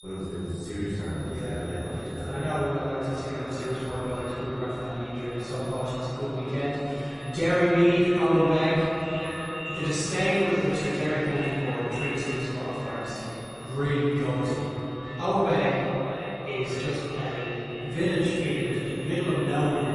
it was it was a serious turnaround. It was, yeah, it was a late like night. D- and morning. I know, like obviously, he's taking on a serious workload, he's coming back from that knee injury. Let's hope Podge has a good weekend. Derry Mead, Owen Begg. The disdain with which the Derry County Board treats these qualifiers really galls me. Owenbeg is just a village field in the middle of nowhere